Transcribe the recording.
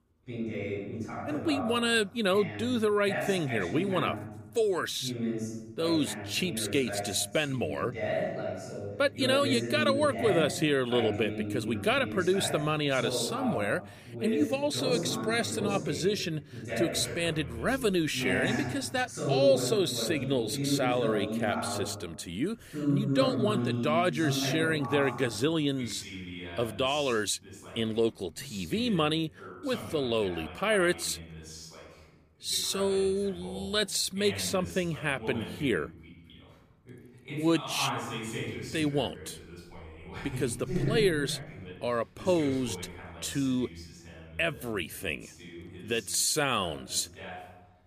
and we want to, you know, do the right thing here. We want to force. Those cheapskates to spend more. But you know, you gotta work with us here a little bit because we gotta produce the money out of somewhere, and you've also expressed an opposition to expanded revenue sharing because that also signals salary cap system to you, and you don't want the Dodgers sharing their gazillions of dollars in local TV money with the lowly pirates. So let's make something happen here. Which they won't. Because the players are opposed to everything that sounds